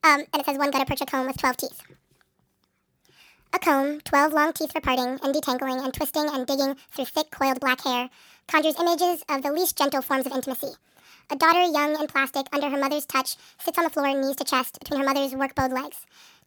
and it says one gutta percha comb with 12 teeth. A comb, 12 long teeth for parting and detangling and twisting and digging through thick coiled black hair, conjures images of the least gentle forms of intimacy. A daughter, young and plastic, under her mother's touch, sits on the floor, knees to chest, between her mother's work bowed legs.